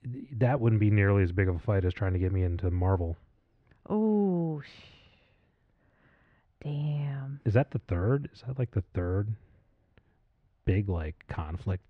that wouldn't be nearly as big of a fight as trying to get me into marvel oh sh- Damn. Is that the third? Is that like the third big like conflict